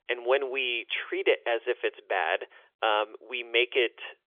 And when we treat it as if it's bad, um, we make it,